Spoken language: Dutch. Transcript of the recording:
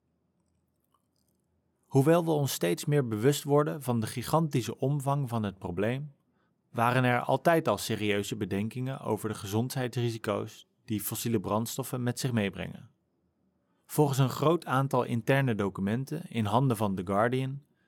Hoewel we ons steeds meer bewust worden van de gigantische omvang van het probleem, waren er altijd al serieuze bedenkingen over de gezondheidsrisico's die fossiele brandstoffen met zich meebrengen. Volgens een groot aantal interne documenten in handen van The Guardian